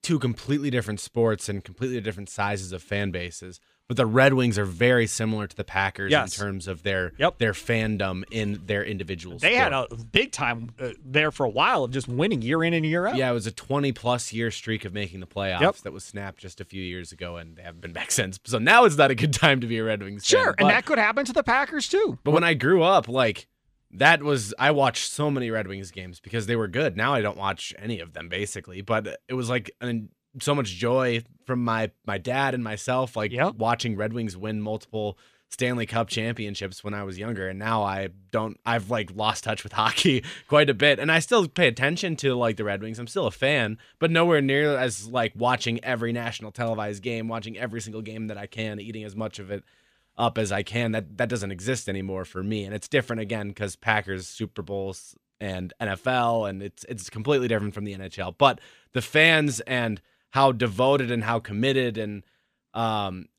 two completely different sports and completely different sizes of fan bases but the Red Wings are very similar to the Packers yes. in terms of their yep. their fandom in their individual individuals. They score. had a big time uh, there for a while of just winning year in and year out. Yeah, it was a twenty plus year streak of making the playoffs yep. that was snapped just a few years ago, and they haven't been back since. So now is not a good time to be a Red Wings. Fan. Sure, but, and that could happen to the Packers too. But mm-hmm. when I grew up, like that was I watched so many Red Wings games because they were good. Now I don't watch any of them basically, but it was like I mean, so much joy from my my dad and myself like yep. watching Red Wings win multiple Stanley Cup championships when I was younger and now I don't I've like lost touch with hockey quite a bit and I still pay attention to like the Red Wings I'm still a fan but nowhere near as like watching every national televised game watching every single game that I can eating as much of it up as I can that that doesn't exist anymore for me and it's different again cuz Packers Super Bowls and NFL and it's it's completely different from the NHL but the fans and how devoted and how committed and um,